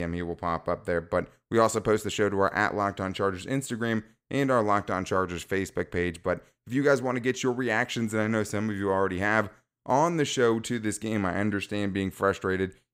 him; he will pop up there. But we also post the show to our at LockedOnChargers Instagram and our LockedOnChargers Facebook page. But if you guys want to get your reactions, and I know some of you already have. On the show to this game, I understand being frustrated.